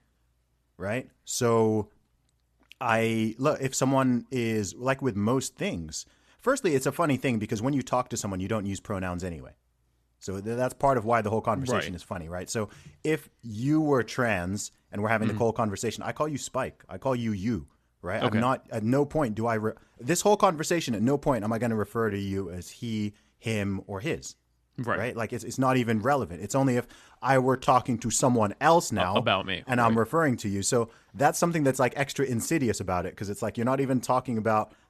right so i look if someone is like with most things Firstly, it's a funny thing because when you talk to someone, you don't use pronouns anyway. So that's part of why the whole conversation right. is funny, right? So if you were trans and we're having mm-hmm. the whole conversation, I call you Spike. I call you you, right? Okay. I'm not, at no point do I, re- this whole conversation, at no point am I gonna refer to you as he, him, or his, right? right? Like it's, it's not even relevant. It's only if I were talking to someone else now about me and right. I'm referring to you. So that's something that's like extra insidious about it because it's like you're not even talking about